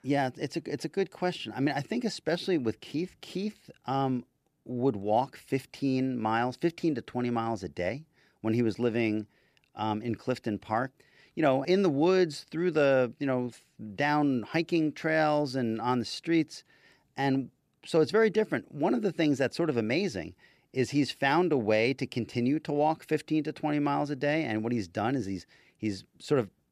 Yeah, it's a it's a good question. I mean, I think especially with Keith, Keith. Um, would walk 15 miles 15 to 20 miles a day when he was living um, in clifton park you know in the woods through the you know down hiking trails and on the streets and so it's very different one of the things that's sort of amazing is he's found a way to continue to walk 15 to 20 miles a day and what he's done is he's he's sort of